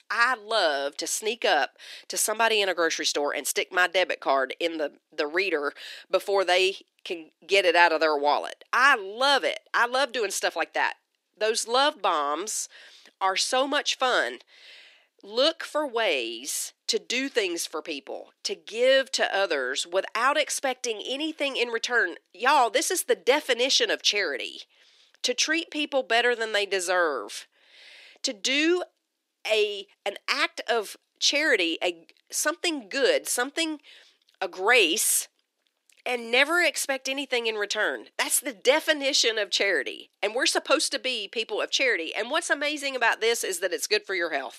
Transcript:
I love to sneak up to somebody in a grocery store and stick my debit card in the the reader before they can get it out of their wallet. I love it. I love doing stuff like that. Those love bombs are so much fun look for ways to do things for people to give to others without expecting anything in return y'all this is the definition of charity to treat people better than they deserve to do a an act of charity a something good something a grace and never expect anything in return. That's the definition of charity. And we're supposed to be people of charity. And what's amazing about this is that it's good for your